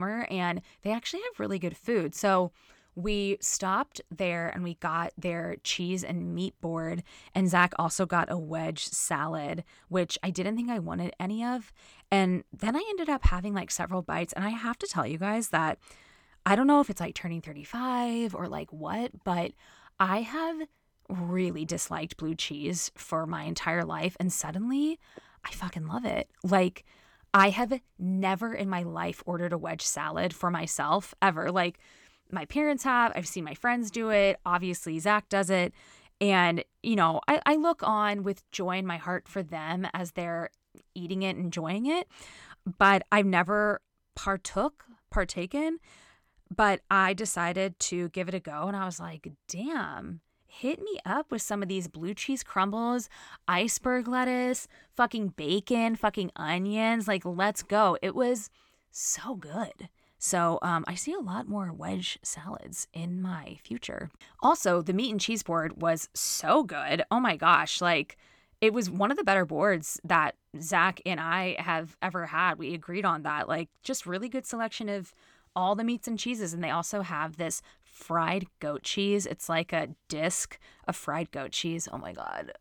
and they actually have really good food. So we stopped there and we got their cheese and meat board. And Zach also got a wedge salad, which I didn't think I wanted any of. And then I ended up having like several bites. And I have to tell you guys that I don't know if it's like turning 35 or like what, but I have really disliked blue cheese for my entire life. And suddenly, I fucking love it. Like, I have never in my life ordered a wedge salad for myself ever. Like, my parents have. I've seen my friends do it. Obviously, Zach does it. And, you know, I, I look on with joy in my heart for them as they're eating it, enjoying it. But I've never partook, partaken, but I decided to give it a go. And I was like, damn. Hit me up with some of these blue cheese crumbles, iceberg lettuce, fucking bacon, fucking onions. Like, let's go. It was so good. So, um, I see a lot more wedge salads in my future. Also, the meat and cheese board was so good. Oh my gosh, like, it was one of the better boards that Zach and I have ever had. We agreed on that. Like, just really good selection of all the meats and cheeses, and they also have this. Fried goat cheese. It's like a disc of fried goat cheese. Oh my God.